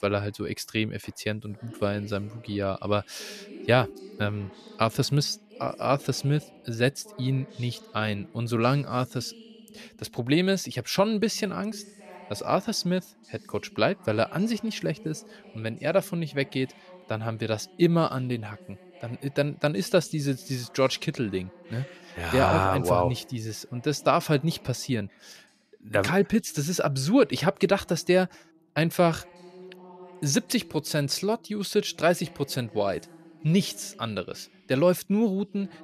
weil er halt so extrem effizient und gut war in seinem Rookie-Jahr. Aber ja, ähm, Arthur, Smith, Arthur Smith setzt ihn nicht ein. Und solange Arthur das Problem ist, ich habe schon ein bisschen Angst dass Arthur Smith Head Coach bleibt, weil er an sich nicht schlecht ist und wenn er davon nicht weggeht, dann haben wir das immer an den Hacken. Dann, dann, dann ist das dieses, dieses george kittle ding ne? ja, Der auch einfach wow. nicht dieses und das darf halt nicht passieren. Da- Karl Pitts, das ist absurd. Ich habe gedacht, dass der einfach 70% Slot-Usage, 30% Wide Nichts anderes. Der läuft nur Routen,